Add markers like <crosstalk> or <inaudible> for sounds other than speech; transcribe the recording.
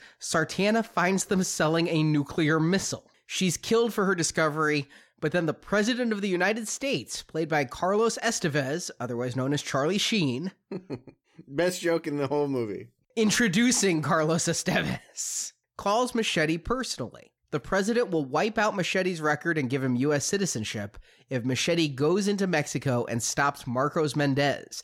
sartana finds them selling a nuclear missile she's killed for her discovery but then the president of the united states played by carlos estevez otherwise known as charlie sheen <laughs> best joke in the whole movie introducing carlos estevez calls machete personally the president will wipe out Machete's record and give him U.S. citizenship if Machete goes into Mexico and stops Marcos Mendez,